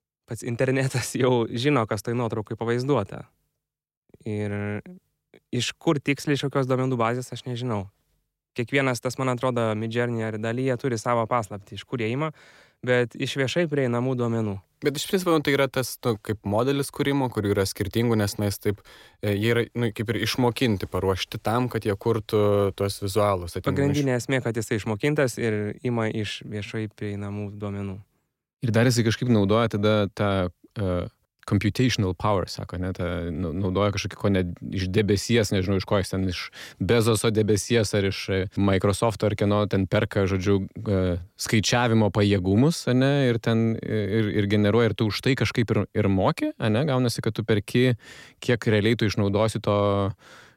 pats internetas jau žino, kas tai nuotraukai pavaizduota. Ir iš kur tiksliai, iš kokios domenų bazės, aš nežinau. Kiekvienas tas, man atrodo, midžernė ar dalyje turi savo paslapti, iš kur jie įima. Bet iš viešai prieinamų duomenų. Bet iš principo, tai yra tas, nu, kaip modelis kūrimo, kur yra skirtingų, nes mes taip, jie yra, na, nu, kaip ir išmokinti, paruošti tam, kad jie kurtų tuos vizualus. Atimu, pagrindinė iš... esmė, kad jis tai išmokintas ir ima iš viešai prieinamų duomenų. Ir dar jisai kažkaip naudoja tada tą... Uh komputiational power, sako, ne, ta, naudoja kažkokį ko net iš debesies, nežinau, iš ko jis ten, iš Bezoso debesies ar iš Microsoft ar kieno ten perka, žodžiu, skaičiavimo pajėgumus ne, ir ten ir, ir generuoja ir tu už tai kažkaip ir, ir moki, ne, gaunasi, kad tu perki, kiek realiai tu išnaudosi to, to